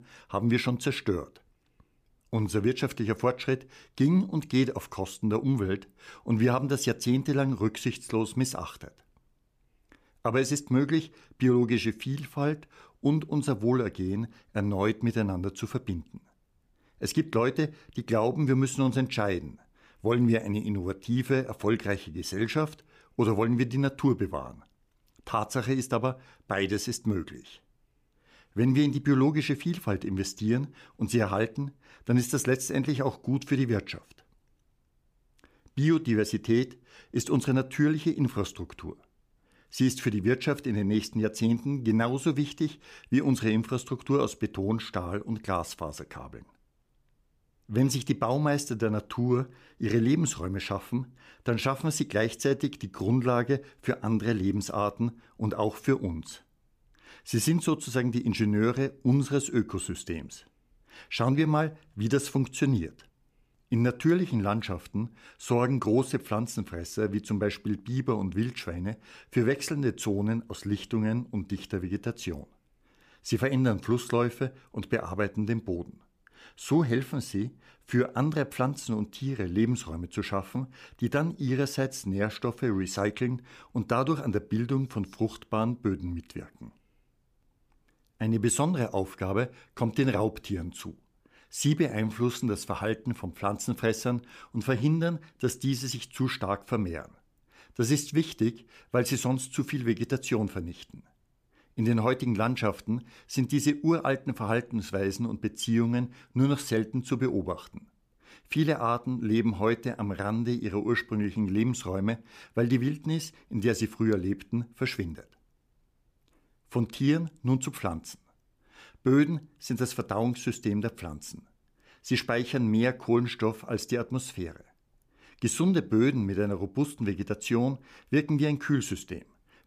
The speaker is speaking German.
haben wir schon zerstört. Unser wirtschaftlicher Fortschritt ging und geht auf Kosten der Umwelt, und wir haben das jahrzehntelang rücksichtslos missachtet. Aber es ist möglich, biologische Vielfalt und unser Wohlergehen erneut miteinander zu verbinden. Es gibt Leute, die glauben, wir müssen uns entscheiden. Wollen wir eine innovative, erfolgreiche Gesellschaft oder wollen wir die Natur bewahren? Tatsache ist aber, beides ist möglich. Wenn wir in die biologische Vielfalt investieren und sie erhalten, dann ist das letztendlich auch gut für die Wirtschaft. Biodiversität ist unsere natürliche Infrastruktur. Sie ist für die Wirtschaft in den nächsten Jahrzehnten genauso wichtig wie unsere Infrastruktur aus Beton, Stahl und Glasfaserkabeln. Wenn sich die Baumeister der Natur ihre Lebensräume schaffen, dann schaffen sie gleichzeitig die Grundlage für andere Lebensarten und auch für uns. Sie sind sozusagen die Ingenieure unseres Ökosystems. Schauen wir mal, wie das funktioniert. In natürlichen Landschaften sorgen große Pflanzenfresser wie zum Beispiel Biber und Wildschweine für wechselnde Zonen aus Lichtungen und dichter Vegetation. Sie verändern Flussläufe und bearbeiten den Boden. So helfen sie, für andere Pflanzen und Tiere Lebensräume zu schaffen, die dann ihrerseits Nährstoffe recyceln und dadurch an der Bildung von fruchtbaren Böden mitwirken. Eine besondere Aufgabe kommt den Raubtieren zu. Sie beeinflussen das Verhalten von Pflanzenfressern und verhindern, dass diese sich zu stark vermehren. Das ist wichtig, weil sie sonst zu viel Vegetation vernichten. In den heutigen Landschaften sind diese uralten Verhaltensweisen und Beziehungen nur noch selten zu beobachten. Viele Arten leben heute am Rande ihrer ursprünglichen Lebensräume, weil die Wildnis, in der sie früher lebten, verschwindet. Von Tieren nun zu Pflanzen. Böden sind das Verdauungssystem der Pflanzen. Sie speichern mehr Kohlenstoff als die Atmosphäre. Gesunde Böden mit einer robusten Vegetation wirken wie ein Kühlsystem.